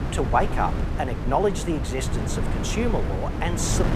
to wake up and acknowledge the existence of consumer law and